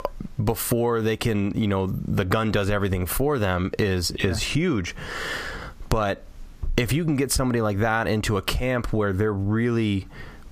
before they can you know the gun does everything for them is yeah. is huge but if you can get somebody like that into a camp where they're really